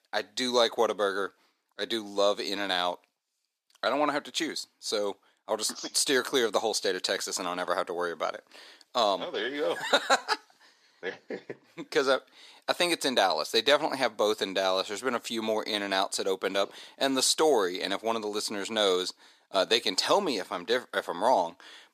I do like Whataburger. I do love In and Out. I don't want to have to choose, so I'll just steer clear of the whole state of Texas, and I'll never have to worry about it. Um, oh, there you go. Because I I think it's in Dallas. They definitely have both in Dallas. There's been a few more In and Outs that opened up, and the story. And if one of the listeners knows. Uh, they can tell me if I'm diff- if I'm wrong,